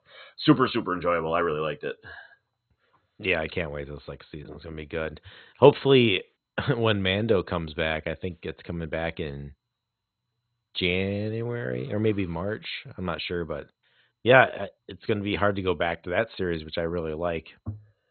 super, super enjoyable. I really liked it. Yeah, I can't wait. This like season's going to be good. Hopefully when Mando comes back, I think it's coming back in. January or maybe March. I'm not sure, but yeah, it's going to be hard to go back to that series, which I really like.